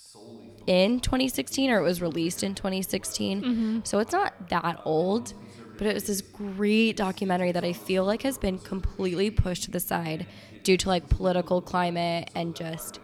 in 2016, or it was released in 2016. Mm-hmm. So it's not that old, but it was this great documentary that I feel like has been completely pushed to the side due to like political climate and just